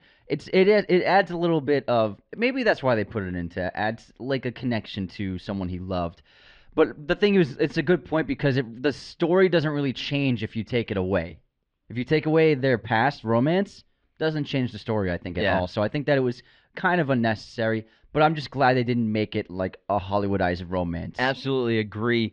it's it, it adds a little bit of maybe that's why they put it into adds like a connection to someone he loved. But the thing is, it's a good point because it, the story doesn't really change if you take it away. If you take away their past romance doesn't change the story i think at yeah. all so i think that it was kind of unnecessary but i'm just glad they didn't make it like a hollywoodized romance absolutely agree